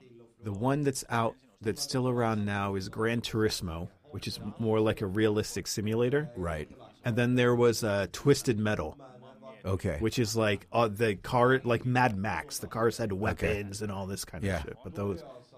the one that's out that's still around now is Gran Turismo, which is more like a realistic simulator. Right. And then there was a uh, Twisted Metal. Okay. Which is like uh, the car like Mad Max, the cars had weapons okay. and all this kind yeah. of shit. But those